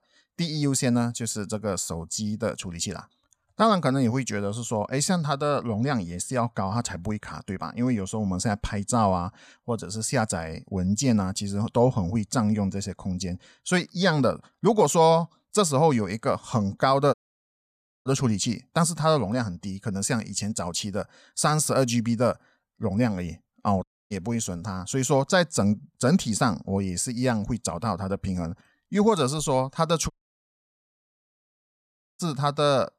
第一优先呢，就是这个手机的处理器啦。当然，可能你会觉得是说，哎，像它的容量也是要高，它才不会卡，对吧？因为有时候我们现在拍照啊，或者是下载文件啊，其实都很会占用这些空间。所以一样的，如果说这时候有一个很高的的处理器，但是它的容量很低，可能像以前早期的三十二 GB 的容量而已哦，也不会损它。所以说，在整整体上，我也是一样会找到它的平衡。又或者是说它的处是它的